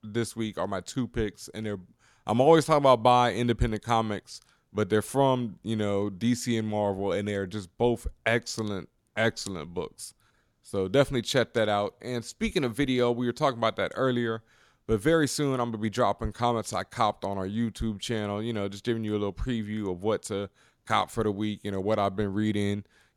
this week are my two picks, and they're. I'm always talking about buy independent comics, but they're from you know DC and Marvel, and they're just both excellent, excellent books so definitely check that out and speaking of video we were talking about that earlier but very soon i'm gonna be dropping comments i copped on our youtube channel you know just giving you a little preview of what to cop for the week you know what i've been reading